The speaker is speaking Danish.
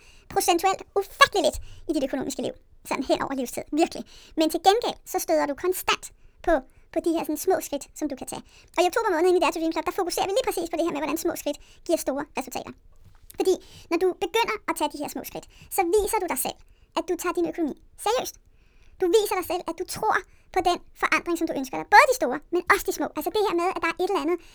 procentuelt ufatteligt lidt i dit økonomiske liv sådan hen over livstid. Virkelig. Men til gengæld, så støder du konstant på, på de her sådan små skridt, som du kan tage. Og i oktober måned, inde i Dato Dream Club, der fokuserer vi lige præcis på det her med, hvordan små skridt giver store resultater. Fordi, når du begynder at tage de her små skridt, så viser du dig selv, at du tager din økonomi seriøst. Du viser dig selv, at du tror på den forandring, som du ønsker dig. Både de store, men også de små. Altså det her med, at der er et eller andet,